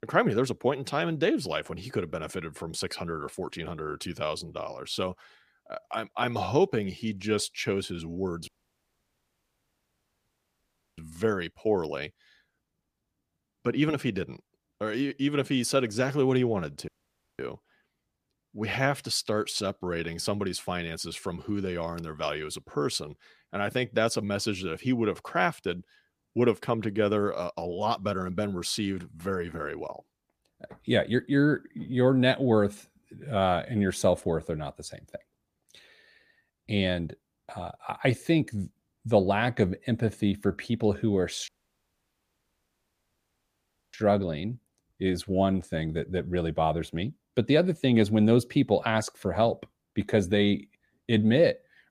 and crime there's a point in time in dave's life when he could have benefited from 600 or 1400 or 2000 dollars so I'm, I'm hoping he just chose his words very poorly but even if he didn't or even if he said exactly what he wanted to we have to start separating somebody's finances from who they are and their value as a person, and I think that's a message that if he would have crafted, would have come together a, a lot better and been received very, very well. Yeah, your your your net worth uh, and your self worth are not the same thing, and uh, I think the lack of empathy for people who are struggling is one thing that that really bothers me. But the other thing is when those people ask for help because they. Admit